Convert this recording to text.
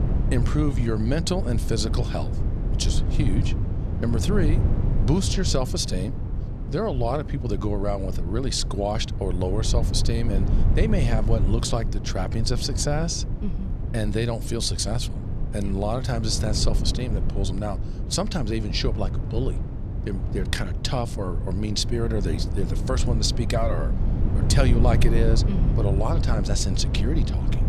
improve your mental and physical health which is huge number three boost your self-esteem there are a lot of people that go around with a really squashed or lower self-esteem and they may have what looks like the trappings of success mm-hmm. and they don't feel successful and yeah. a lot of times it's that self-esteem that pulls them down sometimes they even show up like a bully they're, they're kind of tough or mean-spirited or, mean spirit, or they, they're the first one to speak out or or tell you like it is mm-hmm. but a lot of times that's insecurity talking